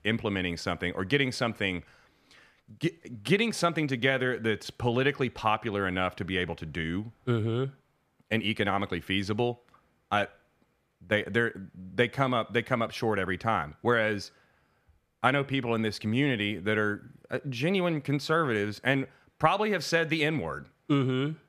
implementing something or getting something Getting something together that's politically popular enough to be able to do mm-hmm. and economically feasible, I, they they they come up they come up short every time. Whereas, I know people in this community that are genuine conservatives and probably have said the N word mm-hmm.